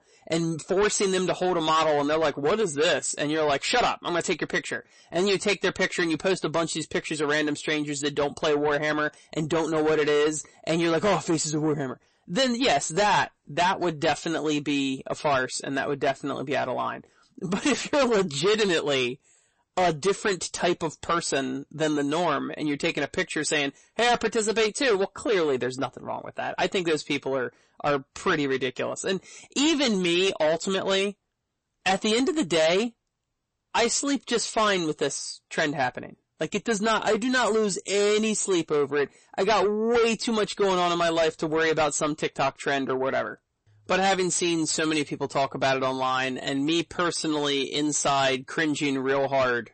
and forcing them to hold a model, and they're like, "What is this?" And you're like, "Shut up! I'm gonna take your picture." And you take their picture and you post a bunch of these pictures of random strangers that don't play Warhammer and don't know what it is, and you're like, "Oh, faces of Warhammer." Then yes, that that would definitely be a farce, and that would definitely be out of line. But if you're legitimately a different type of person than the norm and you're taking a picture saying, "Hey, I participate too." Well, clearly there's nothing wrong with that. I think those people are are pretty ridiculous. And even me ultimately, at the end of the day, I sleep just fine with this trend happening. Like it does not I do not lose any sleep over it. I got way too much going on in my life to worry about some TikTok trend or whatever but having seen so many people talk about it online and me personally inside cringing real hard